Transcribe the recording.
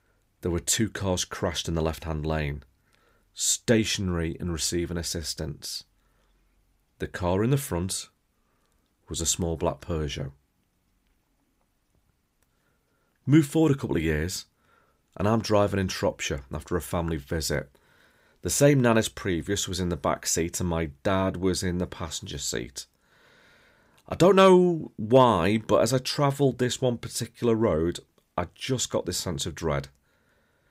there were two cars crashed in the left hand lane, stationary and receiving assistance. The car in the front was a small black Peugeot. Move forward a couple of years, and I'm driving in Shropshire after a family visit. The same nan as previous was in the back seat, and my dad was in the passenger seat. I don't know why, but as I travelled this one particular road, I just got this sense of dread.